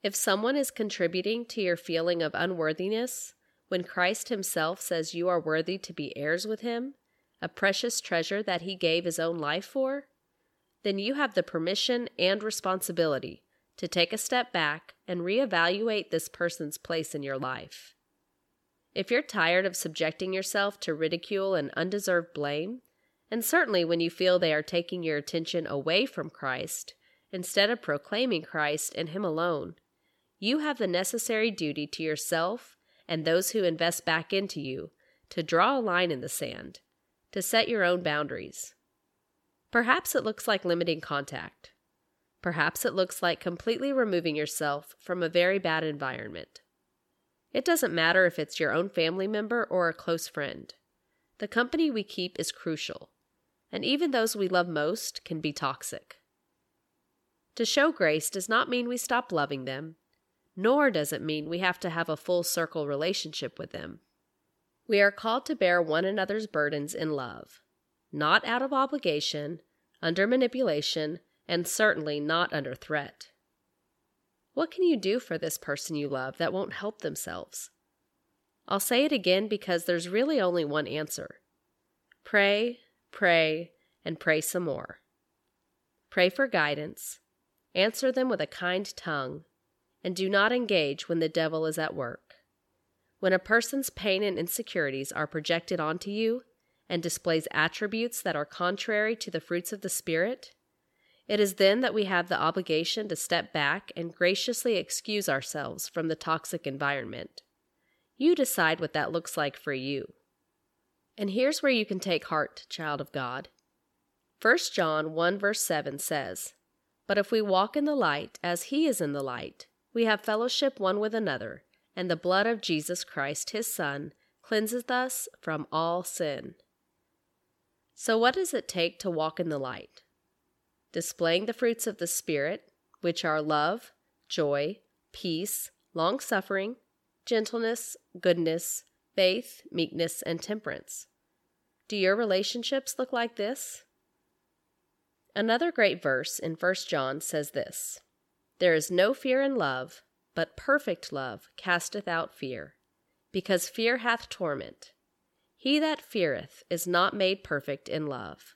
If someone is contributing to your feeling of unworthiness when Christ Himself says you are worthy to be heirs with Him, a precious treasure that He gave His own life for, then you have the permission and responsibility to take a step back and reevaluate this person's place in your life. If you're tired of subjecting yourself to ridicule and undeserved blame, and certainly, when you feel they are taking your attention away from Christ instead of proclaiming Christ and Him alone, you have the necessary duty to yourself and those who invest back into you to draw a line in the sand, to set your own boundaries. Perhaps it looks like limiting contact, perhaps it looks like completely removing yourself from a very bad environment. It doesn't matter if it's your own family member or a close friend, the company we keep is crucial and even those we love most can be toxic to show grace does not mean we stop loving them nor does it mean we have to have a full circle relationship with them we are called to bear one another's burdens in love not out of obligation under manipulation and certainly not under threat what can you do for this person you love that won't help themselves i'll say it again because there's really only one answer pray Pray and pray some more. Pray for guidance, answer them with a kind tongue, and do not engage when the devil is at work. When a person's pain and insecurities are projected onto you and displays attributes that are contrary to the fruits of the Spirit, it is then that we have the obligation to step back and graciously excuse ourselves from the toxic environment. You decide what that looks like for you and here's where you can take heart child of god 1 john 1 verse 7 says but if we walk in the light as he is in the light we have fellowship one with another and the blood of jesus christ his son cleanseth us from all sin. so what does it take to walk in the light displaying the fruits of the spirit which are love joy peace long suffering gentleness goodness faith meekness and temperance do your relationships look like this another great verse in first john says this there is no fear in love but perfect love casteth out fear because fear hath torment he that feareth is not made perfect in love